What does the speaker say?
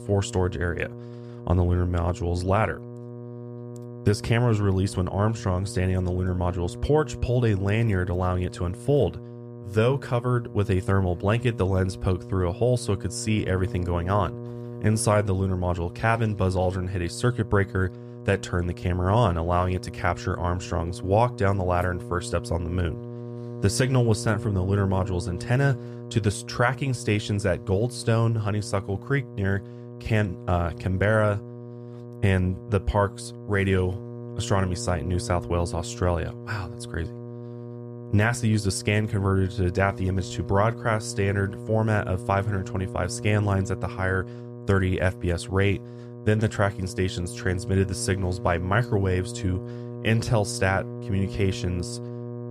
four storage area on the lunar module's ladder. This camera was released when Armstrong, standing on the lunar module's porch, pulled a lanyard allowing it to unfold. Though covered with a thermal blanket, the lens poked through a hole so it could see everything going on. Inside the lunar module cabin, Buzz Aldrin hit a circuit breaker that turned the camera on, allowing it to capture Armstrong's walk down the ladder and first steps on the moon. The signal was sent from the lunar module's antenna to the tracking stations at Goldstone, Honeysuckle Creek near Can- uh, Canberra, and the park's radio astronomy site in New South Wales, Australia. Wow, that's crazy. NASA used a scan converter to adapt the image to broadcast standard format of 525 scan lines at the higher. 30 fps rate then the tracking stations transmitted the signals by microwaves to intel stat communications